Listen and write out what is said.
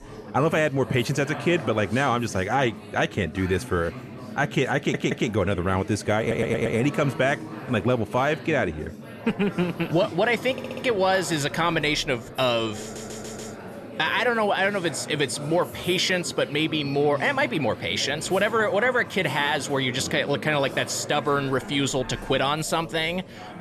know if I had more patience as a kid, but like now I'm just like I I can't do this for I can't I can't go another round with this guy, and he comes back and like level five, get out of here. what what I think it was is a combination of of. I don't know I don't know if it's if it's more patience but maybe more it might be more patience whatever whatever a kid has where you just mm-hmm. kind, of, kind of like that stubborn refusal to quit on something